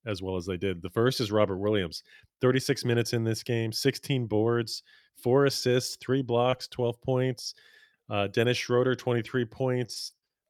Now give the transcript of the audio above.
as well as they did the first is robert williams 36 minutes in this game 16 boards four assists three blocks 12 points uh, dennis schroeder 23 points